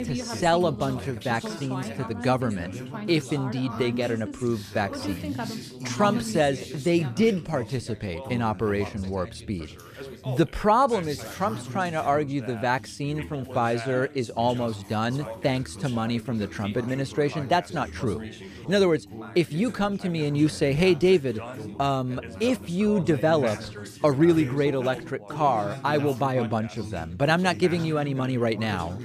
to sell a bunch of vaccines to the government, if indeed they get an approved vaccine, Trump says they did participate in Operation Warp Speed. The problem is, Trump's trying to argue the vaccine from Pfizer is almost done thanks to money from the Trump administration. That's not true. In other words, if you come to me and you say, Hey, David, um, if you develop a really great electric car, I will buy a bunch of them, but I'm not giving you any money right now.